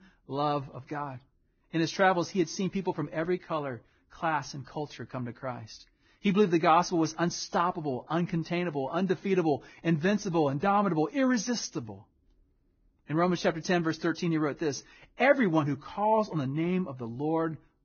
love of God. In his travels, he had seen people from every color, class, and culture come to Christ. He believed the gospel was unstoppable, uncontainable, undefeatable, invincible, indomitable, irresistible. In Romans chapter 10, verse 13, he wrote this Everyone who calls on the name of the Lord